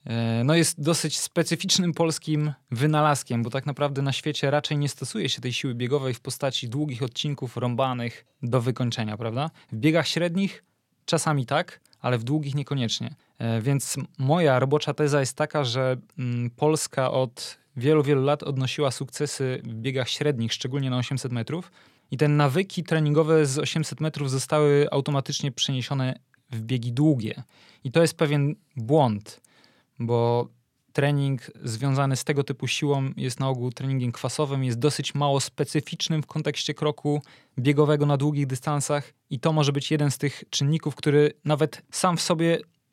no jest dosyć specyficznym polskim wynalazkiem, bo tak naprawdę na świecie raczej nie stosuje się tej siły biegowej w postaci długich odcinków rąbanych do wykończenia, prawda? W biegach średnich czasami tak, ale w długich niekoniecznie. Więc moja robocza teza jest taka, że Polska od wielu, wielu lat odnosiła sukcesy w biegach średnich, szczególnie na 800 metrów. I te nawyki treningowe z 800 metrów zostały automatycznie przeniesione w biegi długie. I to jest pewien błąd, bo trening związany z tego typu siłą jest na ogół treningiem kwasowym, jest dosyć mało specyficznym w kontekście kroku biegowego na długich dystansach, i to może być jeden z tych czynników, który nawet sam w sobie